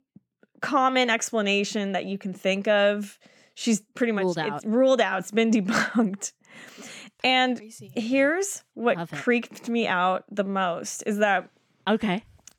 common explanation that you can think of, she's pretty much ruled out. It's, ruled out. it's been debunked. And crazy. here's what creeped me out the most is that Okay.